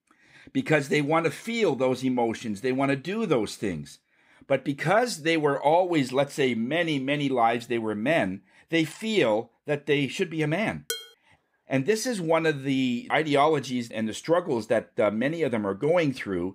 because they want to feel those emotions. They want to do those things. But because they were always, let's say many, many lives, they were men, they feel that they should be a man. And this is one of the ideologies and the struggles that uh, many of them are going through